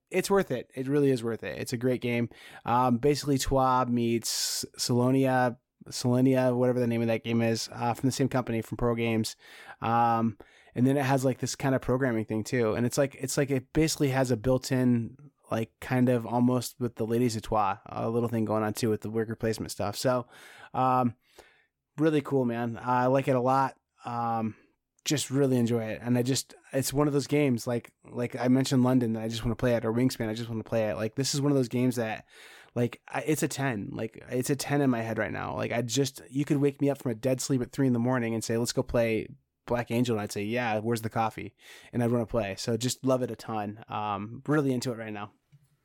it's worth it. It really is worth it. It's a great game. Um, basically, Twab meets Salonia. Selenia, whatever the name of that game is, uh, from the same company from Pro Games, um, and then it has like this kind of programming thing too, and it's like it's like it basically has a built-in like kind of almost with the ladies' toit, a little thing going on too with the worker placement stuff. So, um, really cool, man. I like it a lot. Um, just really enjoy it, and I just it's one of those games like like I mentioned London, that I just want to play at or Wingspan, I just want to play it. Like this is one of those games that. Like, it's a 10. Like, it's a 10 in my head right now. Like, I just... You could wake me up from a dead sleep at 3 in the morning and say, let's go play Black Angel. And I'd say, yeah, where's the coffee? And I'd want to play. So, just love it a ton. Um, Really into it right now.